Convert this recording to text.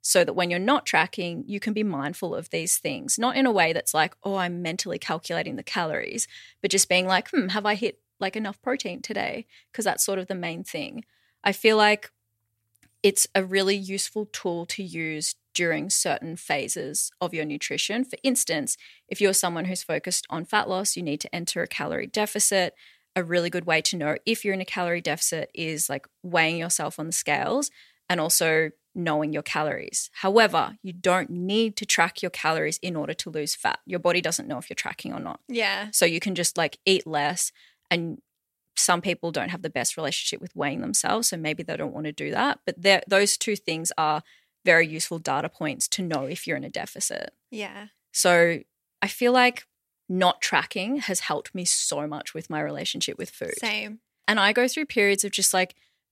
so that when you're not tracking, you can be mindful of these things. Not in a way that's like, oh, I'm mentally calculating the calories, but just being like, hmm, have I hit. Like enough protein today, because that's sort of the main thing. I feel like it's a really useful tool to use during certain phases of your nutrition. For instance, if you're someone who's focused on fat loss, you need to enter a calorie deficit. A really good way to know if you're in a calorie deficit is like weighing yourself on the scales and also knowing your calories. However, you don't need to track your calories in order to lose fat. Your body doesn't know if you're tracking or not. Yeah. So you can just like eat less. And some people don't have the best relationship with weighing themselves. So maybe they don't want to do that. But those two things are very useful data points to know if you're in a deficit. Yeah. So I feel like not tracking has helped me so much with my relationship with food. Same. And I go through periods of just like